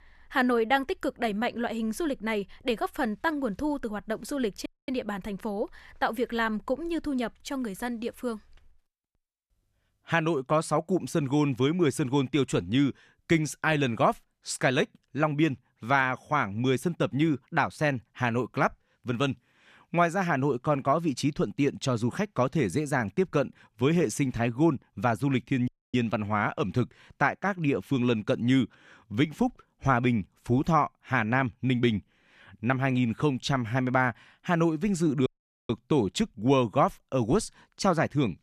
Hà Nội đang tích cực đẩy mạnh loại hình du lịch này để góp phần tăng nguồn thu từ hoạt động du lịch trên địa bàn thành phố, tạo việc làm cũng như thu nhập cho người dân địa phương. Hà Nội có 6 cụm sân golf với 10 sân golf tiêu chuẩn như Kings Island Golf, Skylake, Long Biên và khoảng 10 sân tập như Đảo Sen, Hà Nội Club, vân vân. Ngoài ra Hà Nội còn có vị trí thuận tiện cho du khách có thể dễ dàng tiếp cận với hệ sinh thái gôn và du lịch thiên nhiên văn hóa ẩm thực tại các địa phương lân cận như Vĩnh Phúc, Hòa Bình, Phú Thọ, Hà Nam, Ninh Bình. Năm 2023, Hà Nội vinh dự được tổ chức World Golf Awards trao giải thưởng